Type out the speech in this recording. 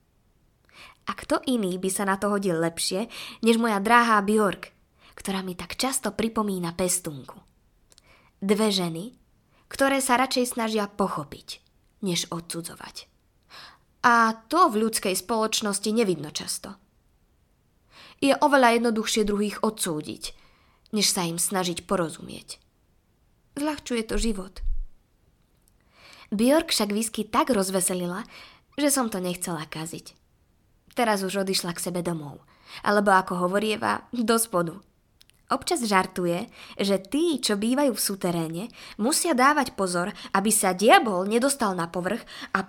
A kto iný by sa na to hodil lepšie, než moja dráhá Björk, ktorá mi tak často pripomína pestunku. Dve ženy, ktoré sa radšej snažia pochopiť, než odsudzovať. A to v ľudskej spoločnosti nevidno často. Je oveľa jednoduchšie druhých odsúdiť, než sa im snažiť porozumieť. Zľahčuje to život. Bjork však výsky tak rozveselila, že som to nechcela kaziť. Teraz už odišla k sebe domov, alebo ako hovorieva, do spodu. Občas žartuje, že tí, čo bývajú v suteréne, musia dávať pozor, aby sa diabol nedostal na povrch a